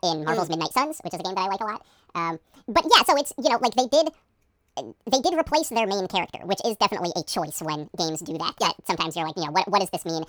in Marvel's mm. Midnight Suns, which is a game that I like a lot. Um. But yeah, so it's, you know, like, they did, they did replace their main character, which is definitely a choice when games do that, yep. that sometimes you're like, you know, what, what does this mean?